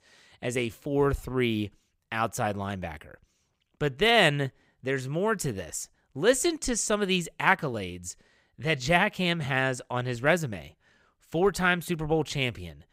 as a 4 3 outside linebacker. But then there's more to this. Listen to some of these accolades that Jack Ham has on his resume four time Super Bowl champion,